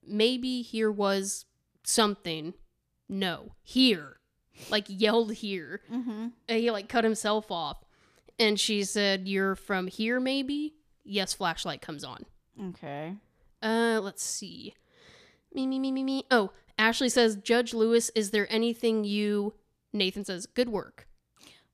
maybe here was something no here like yelled here mm-hmm. and he like cut himself off and she said you're from here maybe yes flashlight comes on okay uh let's see me me me me me oh Ashley says Judge Lewis is there anything you Nathan says good work